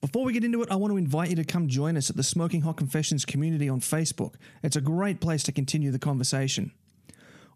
we get into it, I want to invite you to come join us at the Smoking Hot Confessions community on Facebook. It's a great place to continue the conversation.